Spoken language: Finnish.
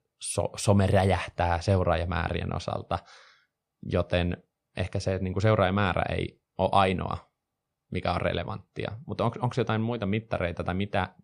some räjähtää seuraajamäärien osalta, joten ehkä se niin seuraajamäärä ei ole ainoa, mikä on relevanttia. Mutta onko jotain muita mittareita tai